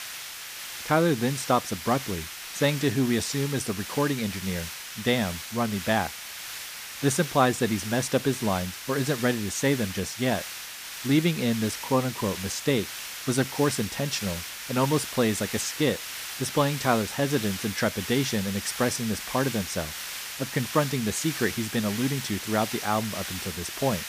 Tyler then stops abruptly, saying to who we assume is the recording engineer, Damn, run me back. This implies that he's messed up his lines or isn't ready to say them just yet. Leaving in this quote unquote mistake was, of course, intentional and almost plays like a skit. Displaying Tyler's hesitance and trepidation in expressing this part of himself, of confronting the secret he's been alluding to throughout the album up until this point.